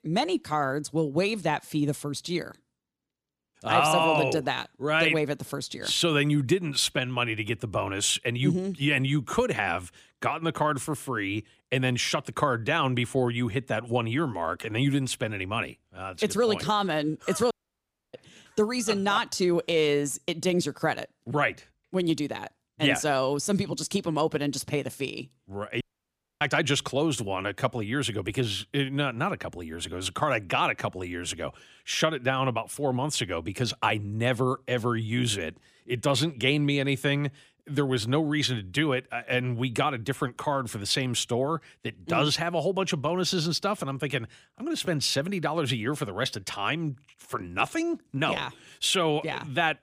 many cards will waive that fee the first year. I have oh, several that did that. Right. They waive it the first year. So then you didn't spend money to get the bonus, and you, mm-hmm. yeah, and you could have gotten the card for free and then shut the card down before you hit that one year mark, and then you didn't spend any money. Uh, it's really point. common. It's really it. The reason not to is it dings your credit. Right. When you do that. And yeah. so, some people just keep them open and just pay the fee. Right? fact, I just closed one a couple of years ago because it, not not a couple of years ago. It's a card I got a couple of years ago. Shut it down about four months ago because I never ever use it. It doesn't gain me anything. There was no reason to do it, and we got a different card for the same store that does mm. have a whole bunch of bonuses and stuff. And I'm thinking I'm going to spend seventy dollars a year for the rest of time for nothing. No, yeah. so yeah. that